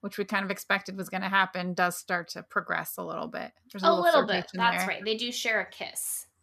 which we kind of expected was gonna happen, does start to progress a little bit. A, a little, little bit, that's there. right. They do share a kiss.